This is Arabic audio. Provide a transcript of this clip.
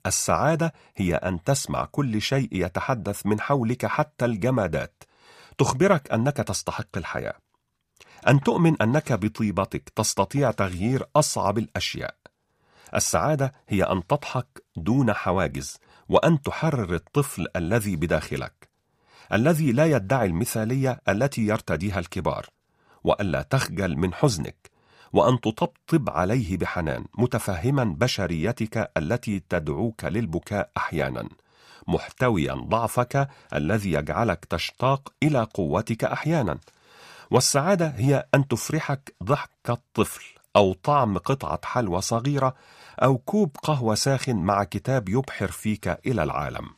السعادة هي أن تسمع كل شيء يتحدث من حولك حتى الجمادات تخبرك انك تستحق الحياه ان تؤمن انك بطيبتك تستطيع تغيير اصعب الاشياء السعاده هي ان تضحك دون حواجز وان تحرر الطفل الذي بداخلك الذي لا يدعي المثاليه التي يرتديها الكبار والا تخجل من حزنك وان تطبطب عليه بحنان متفهما بشريتك التي تدعوك للبكاء احيانا محتويا ضعفك الذي يجعلك تشتاق الى قوتك احيانا والسعاده هي ان تفرحك ضحك الطفل او طعم قطعه حلوى صغيره او كوب قهوه ساخن مع كتاب يبحر فيك الى العالم